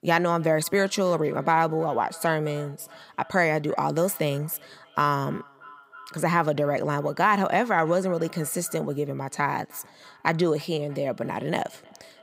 yeah, know i'm very spiritual i read my bible i watch sermons i pray i do all those things um because i have a direct line with god however i wasn't really consistent with giving my tithes i do it here and there but not enough